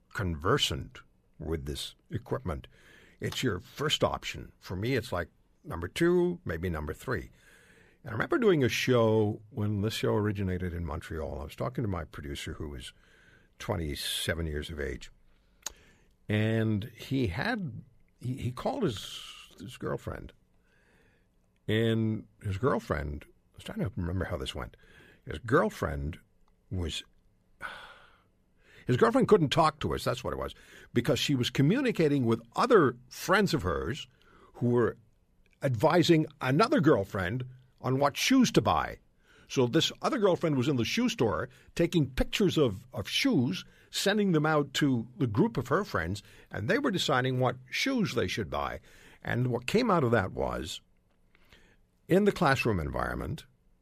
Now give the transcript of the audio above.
conversant with this equipment. it's your first option. for me, it's like number two, maybe number three. and i remember doing a show when this show originated in montreal. i was talking to my producer who was 27 years of age. And he had he, he called his his girlfriend and his girlfriend I was trying to remember how this went. His girlfriend was his girlfriend couldn't talk to us, that's what it was, because she was communicating with other friends of hers who were advising another girlfriend on what shoes to buy. So this other girlfriend was in the shoe store taking pictures of, of shoes sending them out to the group of her friends and they were deciding what shoes they should buy and what came out of that was in the classroom environment